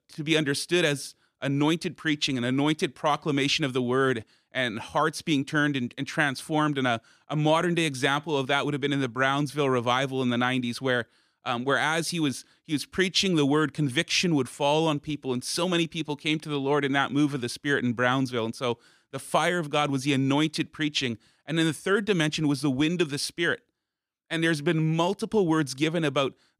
to be understood as anointed preaching and anointed proclamation of the word and hearts being turned and, and transformed. And a, a modern day example of that would have been in the Brownsville revival in the nineties, where. Um, whereas he was he was preaching, the word conviction would fall on people, and so many people came to the Lord in that move of the Spirit in Brownsville. And so the fire of God was the anointed preaching, and then the third dimension was the wind of the Spirit. And there's been multiple words given about